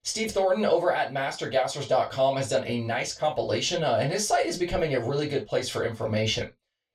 steve thornton over at mastergassers.com has done a nice compilation uh, and his site is becoming a really good place for information